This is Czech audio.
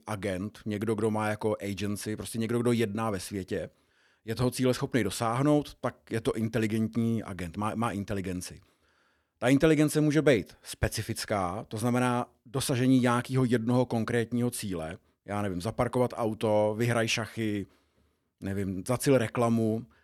agent, někdo, kdo má jako agency, prostě někdo, kdo jedná ve světě, je toho cíle schopný dosáhnout, tak je to inteligentní agent, má, má inteligenci. Ta inteligence může být specifická, to znamená dosažení nějakého jednoho konkrétního cíle, já nevím, zaparkovat auto, vyhraj šachy, nevím, za cíl reklamu,